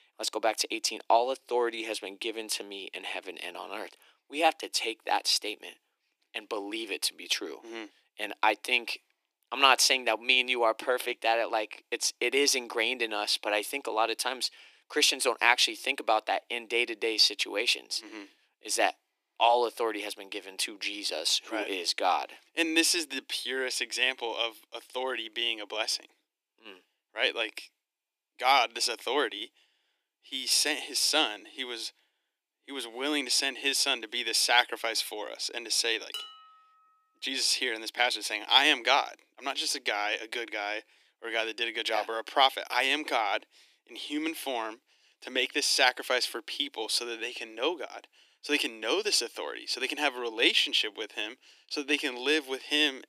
let's go back to 18 all authority has been given to me in heaven and on earth we have to take that statement and believe it to be true mm-hmm. and i think I'm not saying that me and you are perfect that it like it's it is ingrained in us but I think a lot of times Christians don't actually think about that in day-to-day situations mm-hmm. is that all authority has been given to Jesus who right. is God. And this is the purest example of authority being a blessing. Mm. Right? Like God, this authority, he sent his son. He was he was willing to send his son to be the sacrifice for us and to say like jesus here in this passage saying i am god i'm not just a guy a good guy or a guy that did a good job yeah. or a prophet i am god in human form to make this sacrifice for people so that they can know god so they can know this authority so they can have a relationship with him so that they can live with him